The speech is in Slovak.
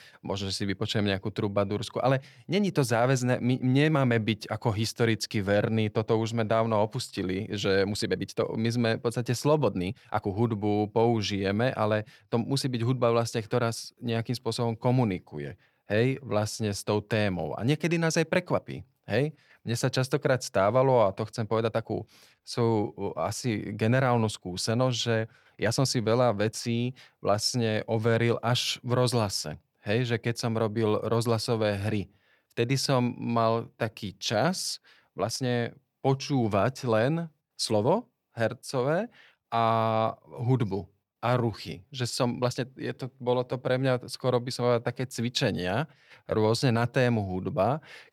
možno, si vypočujem nejakú trubadúrsku, ale není to záväzne, my nemáme byť ako historicky verní, toto už sme dávno opustili, že musíme byť to, my sme v podstate slobodní, akú hudbu použijeme, ale musí byť hudba vlastne, ktorá nejakým spôsobom komunikuje, hej, vlastne s tou témou. A niekedy nás aj prekvapí, hej. Mne sa častokrát stávalo, a to chcem povedať takú, sú, uh, asi generálnu skúsenosť, že ja som si veľa vecí vlastne overil až v rozhlase, hej, že keď som robil rozhlasové hry, vtedy som mal taký čas vlastne počúvať len slovo hercové a hudbu a ruchy. Že som vlastne, je to, bolo to pre mňa skoro by som také cvičenia rôzne na tému hudba,